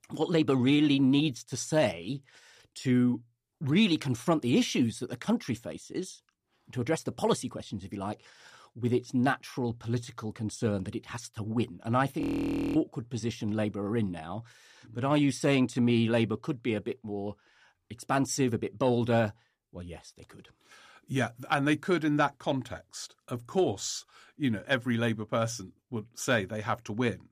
what Labour really needs to say to really confront the issues that the country faces. To address the policy questions, if you like, with its natural political concern that it has to win. And I think awkward position Labour are in now. But are you saying to me Labour could be a bit more expansive, a bit bolder? Well, yes, they could. Yeah, and they could in that context. Of course, you know, every Labour person would say they have to win.